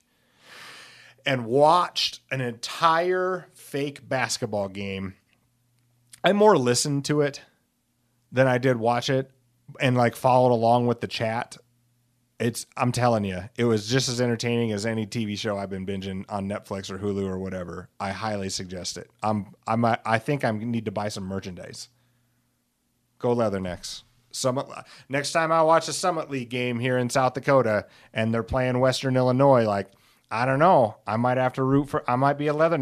and watched an entire fake basketball game i more listened to it than i did watch it and like followed along with the chat it's. I'm telling you, it was just as entertaining as any TV show I've been binging on Netflix or Hulu or whatever. I highly suggest it. I'm. I I'm might. I think I need to buy some merchandise. Go Leathernecks! Summit, next time I watch a Summit League game here in South Dakota and they're playing Western Illinois, like I don't know. I might have to root for. I might be a